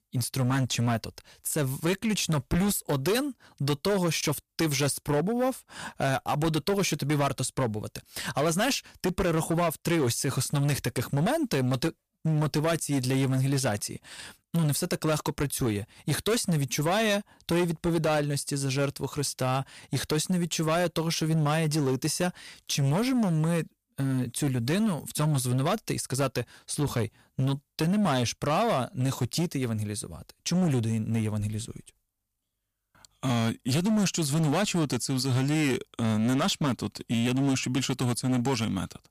інструмент чи метод це виключно плюс один до того, що в ти вже спробував, або до того, що тобі варто спробувати. Але знаєш, ти перерахував три ось цих основних таких моменти: мотив... мотивації для євангелізації. Ну, не все так легко працює. І хтось не відчуває тої відповідальності за жертву Христа, і хтось не відчуває того, що він має ділитися, чи можемо ми. Цю людину в цьому звинуватити і сказати: Слухай, ну ти не маєш права не хотіти євангелізувати. Чому люди не євангелізують? Я думаю, що звинувачувати це взагалі не наш метод, і я думаю, що більше того, це не Божий метод.